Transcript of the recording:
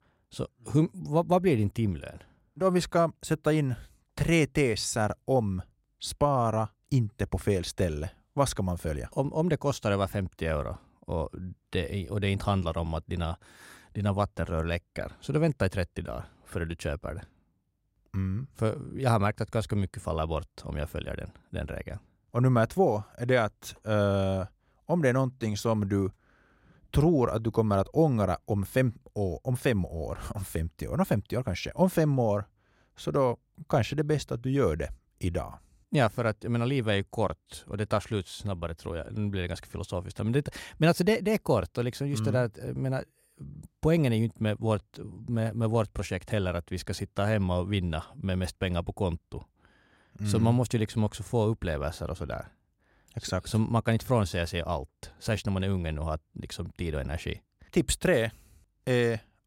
Så hur, vad, vad blir din timlön? Då vi ska sätta in tre teser om spara inte på fel ställe. Vad ska man följa? Om, om det kostar över 50 euro och det, och det inte handlar om att dina, dina vattenrör läcker, så du väntar i 30 dagar före du köper det. Mm. För Jag har märkt att ganska mycket faller bort om jag följer den, den regeln. Och nummer två är det att uh, om det är någonting som du tror att du kommer att ångra om fem, oh, om fem år, om 50 år, om 50 år kanske, Om fem år så då kanske det är bäst att du gör det idag. Ja, för att jag menar, livet är ju kort och det tar slut snabbare, tror jag. Nu blir det ganska filosofiskt Men, det, men alltså, det, det är kort och liksom just mm. det där, att, menar, poängen är ju inte med vårt, med, med vårt projekt heller, att vi ska sitta hemma och vinna med mest pengar på konto. Mm. Så man måste ju liksom också få upplevelser och så där. Exakt. Så man kan inte frånsäga sig allt. Särskilt när man är ung och har liksom tid och energi. Tips tre är